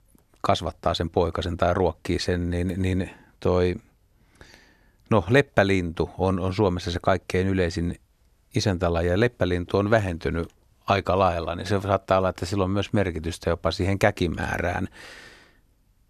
kasvattaa sen poikasen tai ruokkii sen, niin, niin toi... No leppälintu on, on, Suomessa se kaikkein yleisin isäntälaji ja leppälintu on vähentynyt aika lailla, niin se saattaa olla, että sillä on myös merkitystä jopa siihen käkimäärään.